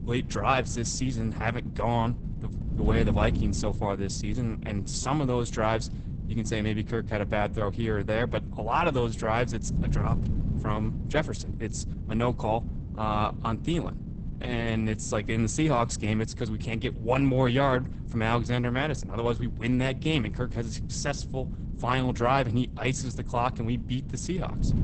late drives this season haven't gone. The, the way of the Vikings so far this season. And some of those drives, you can say maybe Kirk had a bad throw here or there, but a lot of those drives, it's a drop from Jefferson. It's a no call uh, on Thielen. And it's like in the Seahawks game, it's because we can't get one more yard from Alexander Madison. Otherwise, we win that game, and Kirk has a successful final drive, and he ices the clock, and we beat the Seahawks.